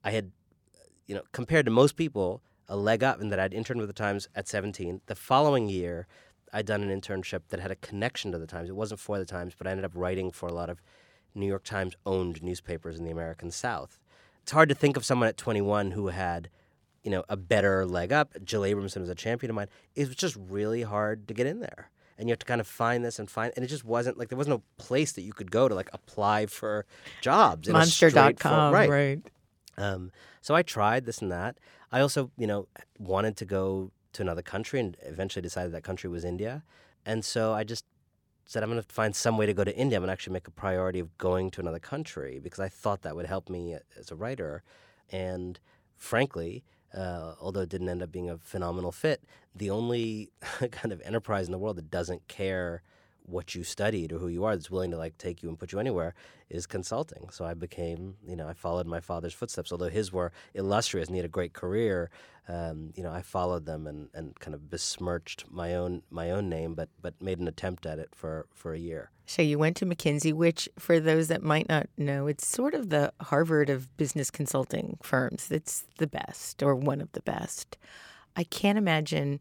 I had you know, compared to most people, a leg up in that I'd interned with the Times at seventeen. The following year I'd done an internship that had a connection to the Times. It wasn't for the Times, but I ended up writing for a lot of New York Times owned newspapers in the American South. It's hard to think of someone at 21 who had, you know, a better leg up. Jill Abramson was a champion of mine. It was just really hard to get in there. And you have to kind of find this and find... It. And it just wasn't... Like, there wasn't a place that you could go to, like, apply for jobs. Monster.com, you know, right. right. Um, so I tried this and that. I also, you know, wanted to go to another country and eventually decided that country was India. And so I just... Said, I'm going to, to find some way to go to India. I'm going to actually make a priority of going to another country because I thought that would help me as a writer. And frankly, uh, although it didn't end up being a phenomenal fit, the only kind of enterprise in the world that doesn't care. What you studied or who you are—that's willing to like take you and put you anywhere—is consulting. So I became, you know, I followed my father's footsteps, although his were illustrious and he had a great career. Um, you know, I followed them and and kind of besmirched my own my own name, but but made an attempt at it for for a year. So you went to McKinsey, which, for those that might not know, it's sort of the Harvard of business consulting firms. It's the best or one of the best. I can't imagine